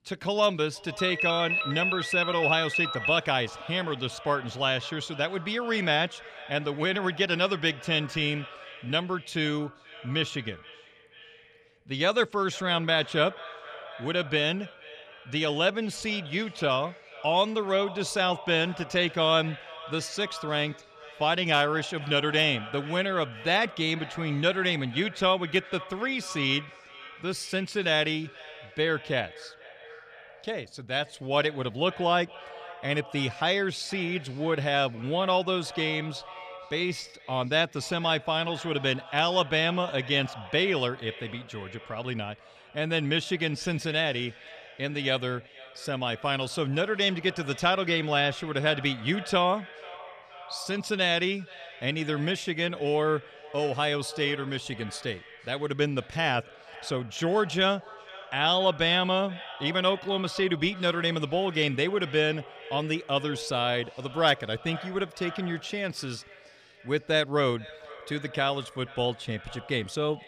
To Columbus to take on number seven, Ohio State. The Buckeyes hammered the Spartans last year, so that would be a rematch, and the winner would get another Big Ten team, number two, Michigan. The other first round matchup would have been the 11 seed Utah on the road to South Bend to take on the sixth ranked Fighting Irish of Notre Dame. The winner of that game between Notre Dame and Utah would get the three seed, the Cincinnati Bearcats. Okay, so that's what it would have looked like. And if the higher seeds would have won all those games based on that, the semifinals would have been Alabama against Baylor, if they beat Georgia, probably not. And then Michigan, Cincinnati in the other semifinals. So Notre Dame to get to the title game last year would have had to beat Utah, Cincinnati, and either Michigan or Ohio State or Michigan State. That would have been the path. So Georgia, Alabama, even Oklahoma State, who beat Notre Dame in the bowl game, they would have been on the other side of the bracket. I think you would have taken your chances with that road to the college football championship game. So